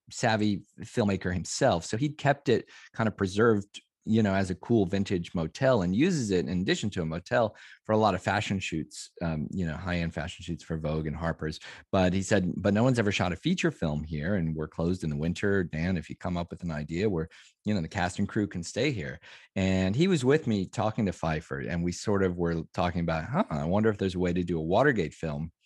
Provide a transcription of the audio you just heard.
savvy filmmaker himself so he'd kept it kind of preserved you know, as a cool vintage motel and uses it in addition to a motel for a lot of fashion shoots, um, you know, high end fashion shoots for Vogue and Harper's. But he said, but no one's ever shot a feature film here and we're closed in the winter. Dan, if you come up with an idea where, you know, the cast and crew can stay here. And he was with me talking to Pfeiffer and we sort of were talking about, huh, I wonder if there's a way to do a Watergate film